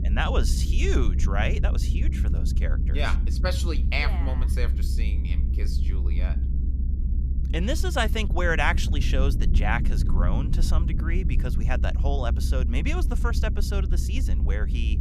And that was huge, right? That was huge for those characters. Yeah, especially yeah. after moments after seeing him kiss Juliet. And this is i think where it actually shows that Jack has grown to some degree because we had that whole episode, maybe it was the first episode of the season where he